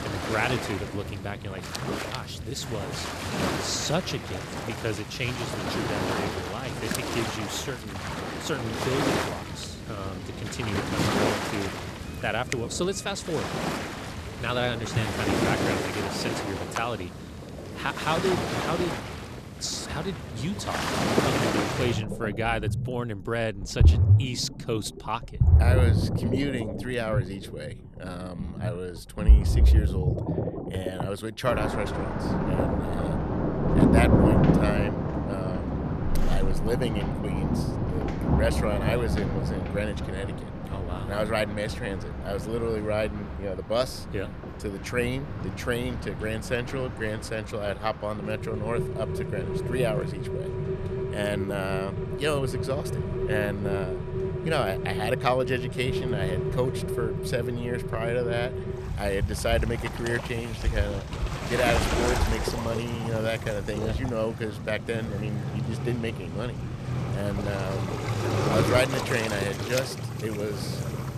and the gratitude of looking back. And you're like, oh my gosh, this was such a gift because it changes the trajectory of your life. It, it gives you certain certain building blocks um, to continue to kind of grow into that afterworld. So let's fast forward. Now that I understand kind of your background, I get a sense of your mentality. How how did how did how did Utah? Come into the equation for a guy that's born and bred in such an East Coast pocket. I was commuting three hours each way. Um I was twenty-six years old and I was with Chart House restaurants. And uh at that point in time, um I was living in Queens. The restaurant I was in was in Greenwich, Connecticut. Oh wow. And I was riding mass transit. I was literally riding, you know, the bus yeah. to the train, the train to Grand Central. Grand Central, I'd hop on the Metro North up to Greenwich, three hours each way. And, uh, you know, it was exhausting. And, uh, you know, I, I had a college education. I had coached for seven years prior to that. I had decided to make a career change to kind of get out of sports, make some money, you know, that kind of thing. Yeah. As you know, because back then, I mean, you just didn't make any money. Mm-hmm. And um, I was riding a train. I had just, it was